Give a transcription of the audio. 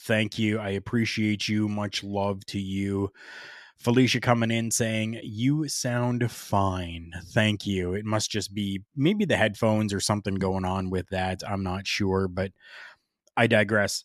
Thank you. I appreciate you. Much love to you. Felicia coming in saying, You sound fine. Thank you. It must just be maybe the headphones or something going on with that. I'm not sure, but I digress.